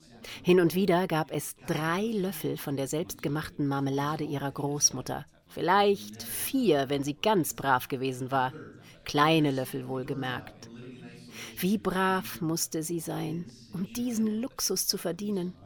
Hin und wieder gab es drei Löffel von der selbstgemachten Marmelade ihrer Großmutter. Vielleicht vier, wenn sie ganz brav gewesen war kleine Löffel wohlgemerkt. Wie brav musste sie sein, um diesen Luxus zu verdienen.